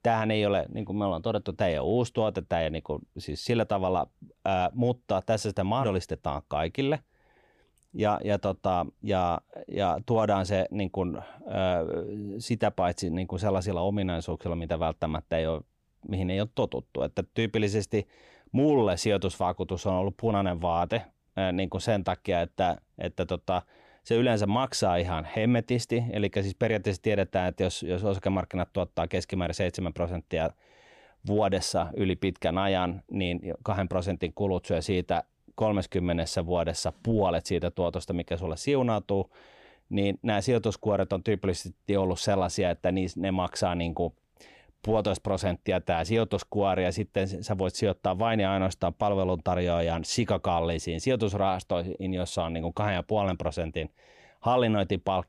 ei ole, niin kuin me ollaan todettu, tämä ei ole uusi tuote, tämä ei ole niin kuin, siis sillä tavalla, ä, mutta tässä sitä mahdollistetaan kaikille. Ja, ja, tota, ja, ja, tuodaan se niin kun, ä, sitä paitsi niin kun sellaisilla ominaisuuksilla, mitä välttämättä ei ole, mihin ei ole totuttu. Että tyypillisesti mulle sijoitusvakuutus on ollut punainen vaate ä, niin sen takia, että, että, että tota, se yleensä maksaa ihan hemmetisti. Eli siis periaatteessa tiedetään, että jos, jos osakemarkkinat tuottaa keskimäärin 7 prosenttia vuodessa yli pitkän ajan, niin 2 prosentin kulut siitä 30 vuodessa puolet siitä tuotosta, mikä sulle siunautuu, niin nämä sijoituskuoret on tyypillisesti ollut sellaisia, että ne maksaa niin prosenttia tämä sijoituskuori ja sitten sä voit sijoittaa vain ja ainoastaan palveluntarjoajan sikakallisiin sijoitusrahastoihin, jossa on niinku 2,5 prosentin